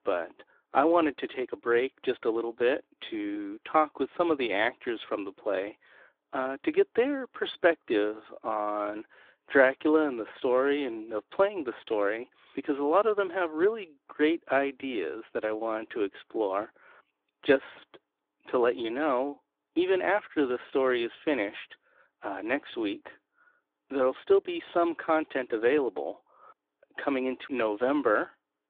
but I wanted to take a break just a little bit to talk with some of the actors from the play uh, to get their perspective on Dracula and the story and of playing the story, because a lot of them have really great ideas that I wanted to explore just to let you know even after the story is finished uh, next week there'll still be some content available coming into november